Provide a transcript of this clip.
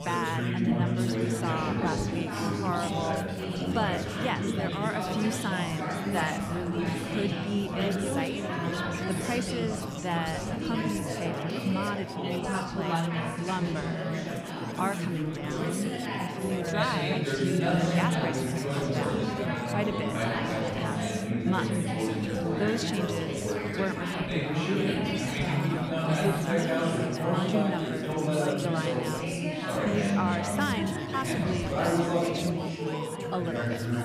bad and the numbers we saw last week were horrible. But yes, there are a few signs that relief could be in sight. The prices that companies pay for commodities like lumber are coming down. If you drive, you know that gas prices have come down quite a bit over the past Month. Those changes weren't reflected in the numbers that we saw last week. Those were June numbers. It's July now. These are signs, possibly, that inflation will ease a little bit.